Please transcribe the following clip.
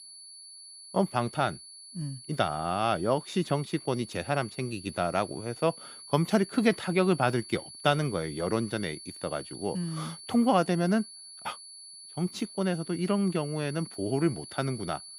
어, 방탄이다. 음. 역시 정치권이 제 사람 챙기기다라고 해서 검찰이 크게 타격을 받을 게 없다는 거예요. 여론전에 있어가지고 음. 통과가 되면은 정치권에서도 이런 경우에는 보호를 못하는구나.